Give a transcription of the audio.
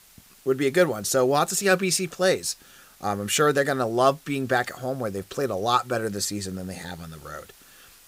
Would be a good one. So we'll have to see how BC plays. Um, I'm sure they're going to love being back at home, where they've played a lot better this season than they have on the road.